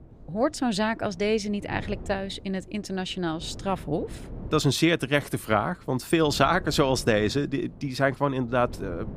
Hoort zo'n zaak als deze niet eigenlijk thuis in het internationaal strafhof? Dat is een zeer terechte vraag, want veel zaken zoals deze die, die zijn gewoon inderdaad